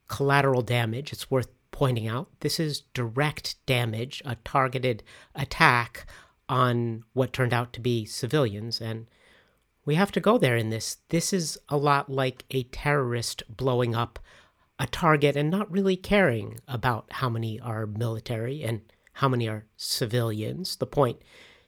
collateral damage it's worth pointing out this is direct damage a targeted attack on what turned out to be civilians and we have to go there in this this is a lot like a terrorist blowing up a target and not really caring about how many are military and how many are civilians? The point